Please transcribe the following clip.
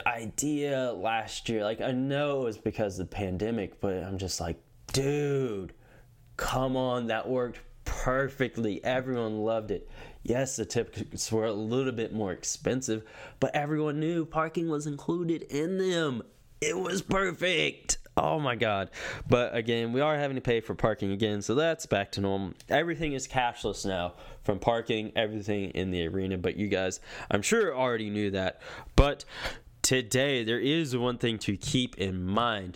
idea last year. Like, I know it was because of the pandemic, but I'm just like, dude, come on. That worked perfectly. Everyone loved it. Yes, the tickets were a little bit more expensive. But everyone knew parking was included in them. It was perfect. Oh my God. But again, we are having to pay for parking again. So that's back to normal. Everything is cashless now from parking, everything in the arena. But you guys, I'm sure, already knew that. But today, there is one thing to keep in mind.